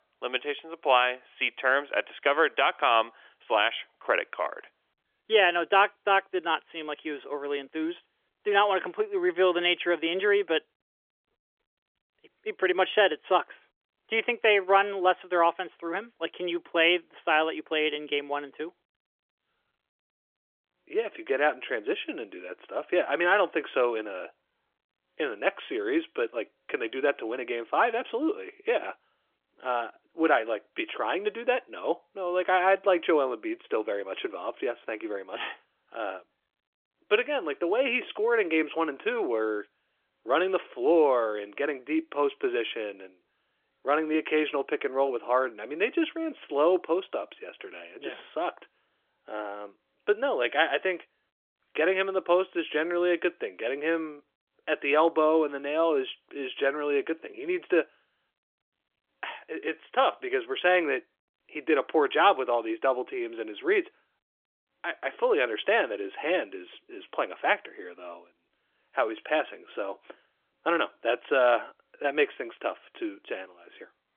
Limitations apply. See terms at discover.com/slash credit card yeah no doc doc did not seem like he was overly enthused do not want to completely reveal the nature of the injury but he, he pretty much said it sucks do you think they run less of their offense through him like can you play the style that you played in game one and two yeah if you get out and transition and do that stuff yeah i mean i don't think so in a in the next series but like can they do that to win a game five absolutely yeah uh Would I like be trying to do that? No, no. Like I, I'd like Joel Embiid still very much involved. Yes, thank you very much. Uh But again, like the way he scored in games one and two were running the floor and getting deep post position and running the occasional pick and roll with Harden. I mean, they just ran slow post ups yesterday. It just yeah. sucked. Um But no, like I, I think getting him in the post is generally a good thing. Getting him at the elbow and the nail is is generally a good thing. He needs to. It's tough because we're saying that he did a poor job with all these double teams and his reads. I, I fully understand that his hand is is playing a factor here, though, and how he's passing. So I don't know. That's uh, that makes things tough to to analyze here.